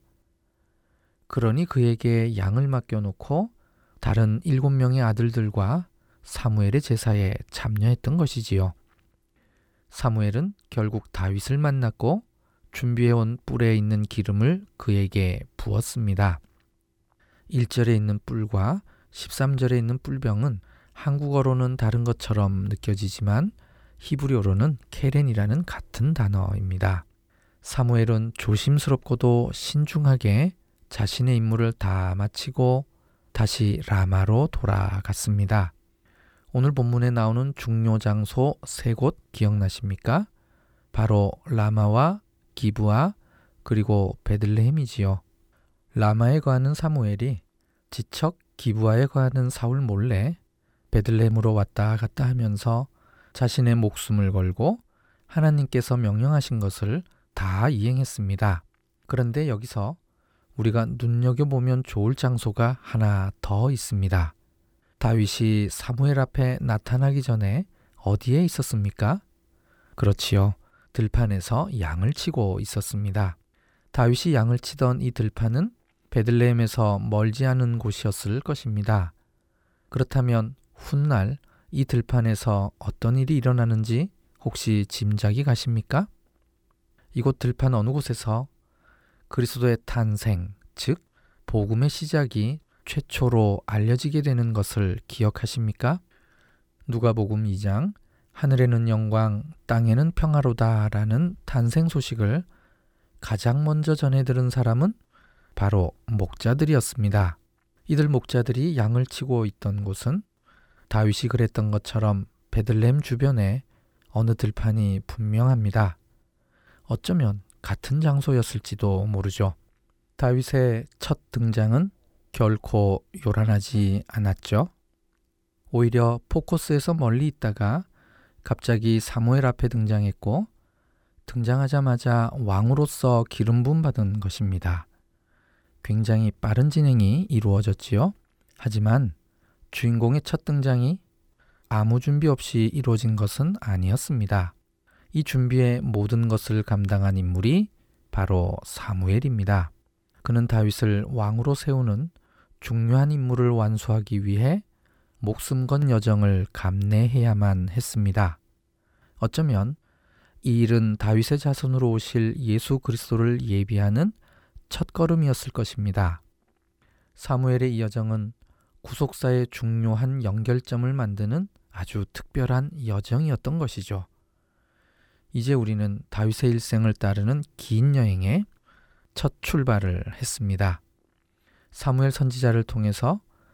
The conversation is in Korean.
그러니 그에게 양을 맡겨놓고 다른 일곱 명의 아들들과 사무엘의 제사에 참여했던 것이지요. 사무엘은 결국 다윗을 만났고 준비해온 뿔에 있는 기름을 그에게 부었습니다. 1절에 있는 뿔과 13절에 있는 뿔병은 한국어로는 다른 것처럼 느껴지지만 히브리어로는 케렌이라는 같은 단어입니다. 사무엘은 조심스럽고도 신중하게 자신의 임무를 다 마치고 다시 라마로 돌아갔습니다. 오늘 본문에 나오는 중요 장소 세곳 기억나십니까? 바로 라마와 기부와 그리고 베들레헴이지요. 라마에 관한 사무엘이 지척 기부와에 관한 사울 몰래 베들레헴으로 왔다 갔다 하면서 자신의 목숨을 걸고 하나님께서 명령하신 것을 다 이행했습니다. 그런데 여기서 우리가 눈여겨보면 좋을 장소가 하나 더 있습니다. 다윗이 사무엘 앞에 나타나기 전에 어디에 있었습니까? 그렇지요. 들판에서 양을 치고 있었습니다. 다윗이 양을 치던 이 들판은 베들레헴에서 멀지 않은 곳이었을 것입니다. 그렇다면 훗날 이 들판에서 어떤 일이 일어나는지 혹시 짐작이 가십니까? 이곳 들판 어느 곳에서 그리스도의 탄생, 즉 복음의 시작이 최초로 알려지게 되는 것을 기억하십니까? 누가복음 2장 하늘에는 영광, 땅에는 평화로다라는 탄생 소식을 가장 먼저 전해 들은 사람은 바로 목자들이었습니다. 이들 목자들이 양을 치고 있던 곳은 다윗이 그랬던 것처럼 베들렘 주변에 어느 들판이 분명합니다. 어쩌면 같은 장소였을지도 모르죠. 다윗의 첫 등장은 결코 요란하지 않았죠. 오히려 포커스에서 멀리 있다가 갑자기 사무엘 앞에 등장했고 등장하자마자 왕으로서 기름분 받은 것입니다. 굉장히 빠른 진행이 이루어졌지요. 하지만 주인공의 첫 등장이 아무 준비 없이 이루어진 것은 아니었습니다. 이 준비에 모든 것을 감당한 인물이 바로 사무엘입니다. 그는 다윗을 왕으로 세우는 중요한 임무를 완수하기 위해 목숨건 여정을 감내해야만 했습니다. 어쩌면 이 일은 다윗의 자손으로 오실 예수 그리스도를 예비하는 첫걸음이었을 것입니다. 사무엘의 이 여정은 구속사의 중요한 연결점을 만드는 아주 특별한 여정이었던 것이죠. 이제 우리는 다윗의 일생을 따르는 긴 여행에 첫 출발을 했습니다. 사무엘 선지자를 통해서